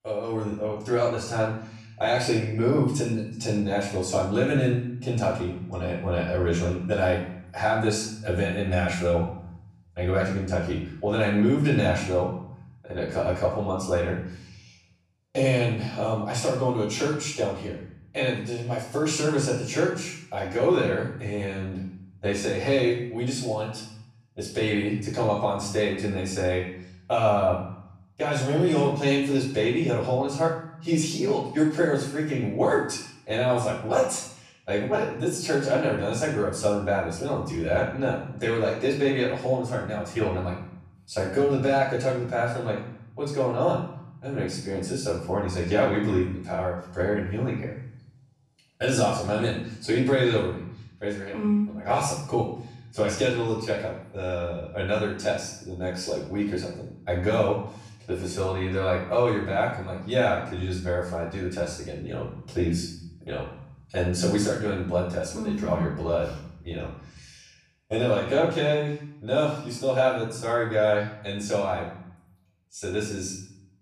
uh, over uh, throughout this time. I actually moved to to Nashville, so I'm living in Kentucky when I when I originally. Then I have this event in Nashville, and I go back to Kentucky. Well, then I moved to Nashville, and a, a couple months later, and um, I start going to a church down here. And at the, my first service at the church, I go there and they say, "Hey, we just want this baby to come up on stage." And they say, uh, "Guys, remember, y'all were playing for this baby. He had a hole in his heart." He's healed. Your prayers freaking worked. And I was like, What? Like, what? This church, I've never done this. I grew up Southern Baptist. We don't do that. No. They were like, This baby had a hole in his heart. And now it's healed. And I'm like, So I go to the back. I talk to the pastor. I'm like, What's going on? I haven't experienced this stuff before. And he's like, Yeah, we believe in the power of prayer and healing here. This is awesome. I'm in. So he prays over me, prays for him. Mm. I'm like, Awesome. Cool so i schedule a checkup uh, another test the next like week or something i go to the facility they're like oh you're back i'm like yeah could you just verify do the test again you know please you know and so we start doing blood tests where mm-hmm. they draw your blood you know and they're like okay no you still have it sorry guy and so i so this is